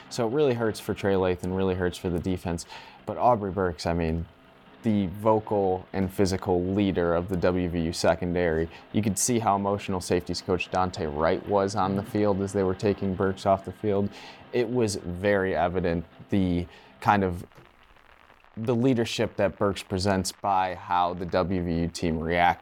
So it really hurts for Trey Lath and really hurts for the defense. But Aubrey Burks, I mean, the vocal and physical leader of the WVU secondary, you could see how emotional safeties coach Dante Wright was on mm-hmm. the field as they were taking Burks off the field. It was very evident the kind of the leadership that burks presents by how the wvu team